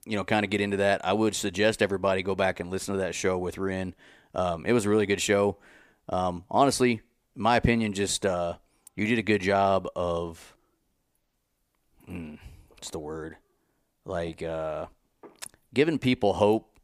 you know kind of get into that i would suggest everybody go back and listen to that show with ren um, it was a really good show um, honestly my opinion just uh you did a good job of hmm, what's the word like, uh, giving people hope,